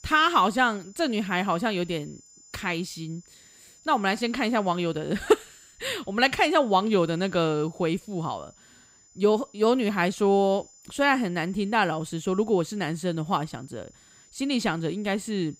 他好像这女孩好像有点开心。那我们来先看一下网友的，我们来看一下网友的那个回复好了。有有女孩说，虽然很难听，但老实说，如果我是男生的话，想着心里想着应该是